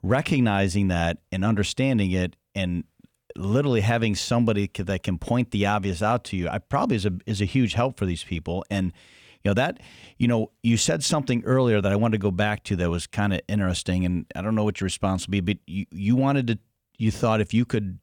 recognizing that and understanding it and literally having somebody that can point the obvious out to you i probably is a, is a huge help for these people and you know that you know you said something earlier that i wanted to go back to that was kind of interesting and i don't know what your response will be but you, you wanted to you thought if you could